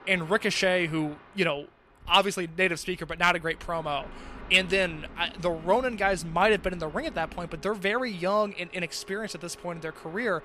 and Ricochet, who you know, obviously native speaker, but not a great promo. And then uh, the Ronan guys might have been in the ring at that point, but they're very young and inexperienced at this point in their career.